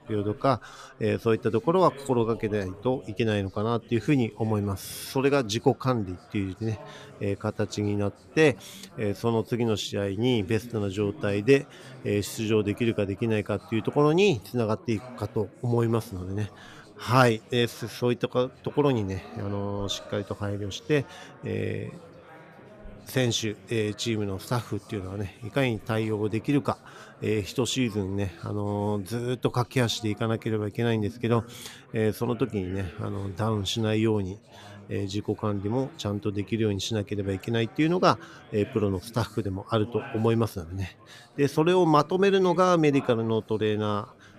用とか、えー、そういったところは心がけないといけないのかなっていうふうに思います。それが自己管理っていうね、えー、形になって、えー、その次の試合にベストな状態で、えー、出場できるかできないかっていうところに繋がっていくかと思いますのでね。はい。えー、そういったところにね、あのー、しっかりと配慮して、えー選手、チームのスタッフっていうのはね、いかに対応できるか、一シーズンね、あの、ずっと駆け足でいかなければいけないんですけど、その時にね、あの、ダウンしないように、自己管理もちゃんとできるようにしなければいけないっていうのが、プロのスタッフでもあると思いますのでね。で、それをまとめるのがメディカルのトレーナ